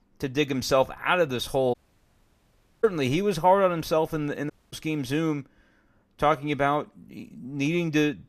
to dig himself out of this hole a certainly he was hard on himself in the, in the post-game zoom talking about needing to,